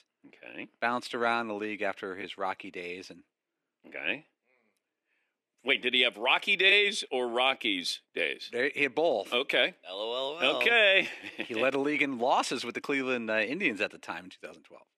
Okay. Bounced around the league after his rocky days and. Okay. Wait, did he have rocky days or Rockies days? They, he had both. Okay. Lol. Okay. he led a league in losses with the Cleveland Indians at the time in two thousand